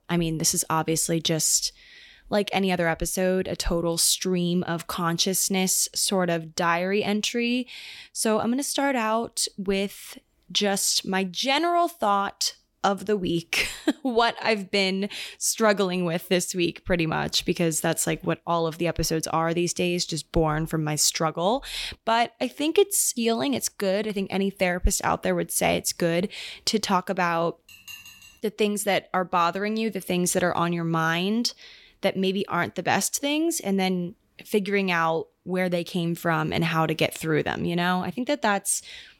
I mean, this is obviously just... Like any other episode, a total stream of consciousness sort of diary entry. So, I'm going to start out with just my general thought of the week, what I've been struggling with this week, pretty much, because that's like what all of the episodes are these days, just born from my struggle. But I think it's healing, it's good. I think any therapist out there would say it's good to talk about the things that are bothering you, the things that are on your mind. That maybe aren't the best things, and then figuring out where they came from and how to get through them. You know, I think that that's